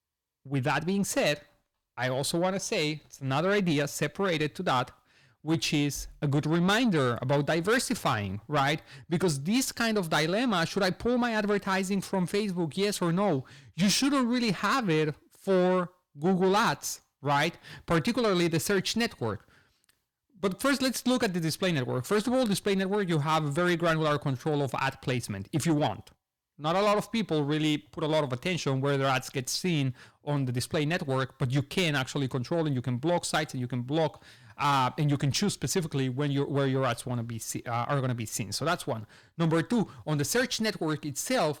with that being said, I also want to say it's another idea separated to that, which is a good reminder about diversifying, right? Because this kind of dilemma should I pull my advertising from Facebook, yes or no? You shouldn't really have it for Google Ads, right? Particularly the search network. But first let's look at the display network. First of all, display network, you have very granular control of ad placement. If you want, not a lot of people really put a lot of attention where their ads get seen on the display network, but you can actually control and you can block sites and you can block, uh, and you can choose specifically when you where your ads want to be, see, uh, are going to be seen. So that's one number two on the search network itself,